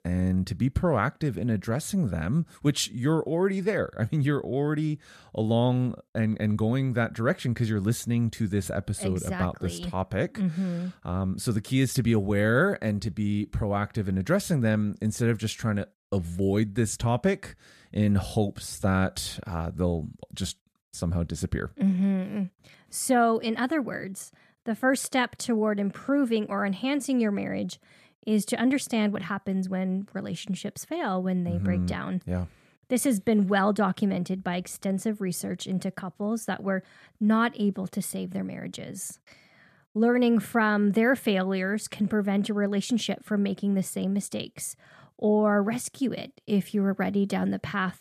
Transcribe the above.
and to be proactive in addressing them. Which you're already there. I mean, you're already along and and going that direction because you're listening to this episode exactly. about this topic. Mm-hmm. Um, so the key is to be aware and to be proactive in addressing them instead of just trying to avoid this topic in hopes that uh, they'll just somehow disappear. Mm-hmm. So, in other words. The first step toward improving or enhancing your marriage is to understand what happens when relationships fail, when they mm-hmm. break down. Yeah. This has been well documented by extensive research into couples that were not able to save their marriages. Learning from their failures can prevent your relationship from making the same mistakes or rescue it if you are ready down the